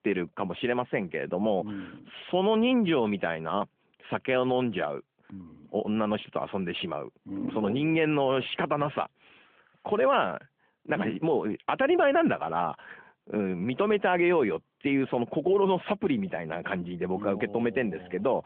てるかもしれませんけれどもその人情みたいな酒を飲んじゃう女の人と遊んでしまうその人間の仕方なさこれは。なんかもう当たり前なんだから、うん、認めてあげようよっていうその心のサプリみたいな感じで僕は受け止めてんですけど